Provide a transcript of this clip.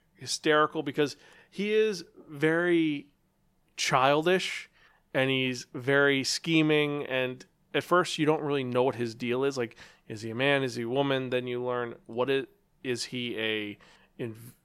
hysterical because he is very childish and he's very scheming and. At first you don't really know what his deal is, like is he a man, is he a woman? Then you learn what is, is he a